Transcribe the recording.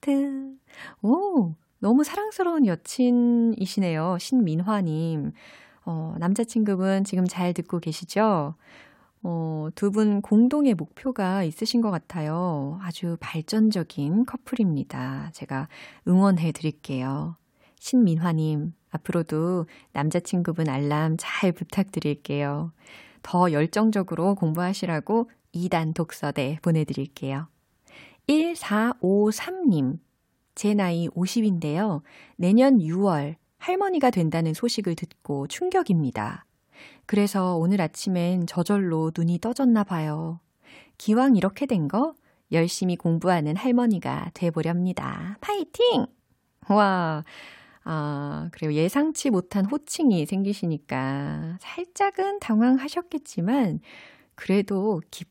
오, 너무 사랑스러운 여친이시네요. 신민화님. 어, 남자친구분 지금 잘 듣고 계시죠? 어, 두분 공동의 목표가 있으신 것 같아요. 아주 발전적인 커플입니다. 제가 응원해 드릴게요. 신민화님, 앞으로도 남자친구분 알람 잘 부탁드릴게요. 더 열정적으로 공부하시라고 2단 독서대 보내드릴게요. 1453님. 제 나이 50인데요. 내년 6월 할머니가 된다는 소식을 듣고 충격입니다. 그래서 오늘 아침엔 저절로 눈이 떠졌나 봐요. 기왕 이렇게 된거 열심히 공부하는 할머니가 돼 보렵니다. 파이팅! 와. 아, 그리고 예상치 못한 호칭이 생기시니까 살짝은 당황하셨겠지만 그래도